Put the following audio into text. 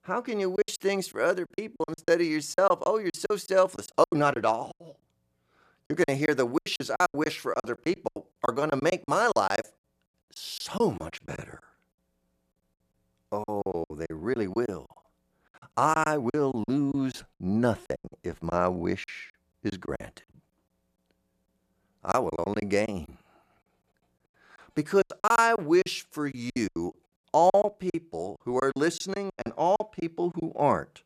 How can you wish things for other people instead of yourself? Oh, you're so selfless. Oh, not at all. You're going to hear the wishes I wish for other people are going to make my life so much better. Oh, they really will. I will lose nothing if my wish is granted. I will only gain. Because I wish for you. All people who are listening and all people who aren't,